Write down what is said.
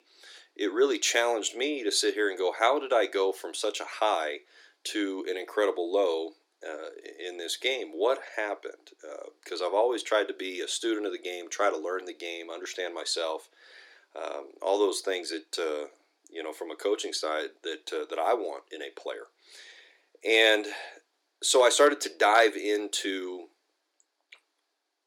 it really challenged me to sit here and go, how did I go from such a high to an incredible low uh, in this game? What happened? Because uh, I've always tried to be a student of the game, try to learn the game, understand myself, um, all those things that. Uh, you know from a coaching side that, uh, that i want in a player and so i started to dive into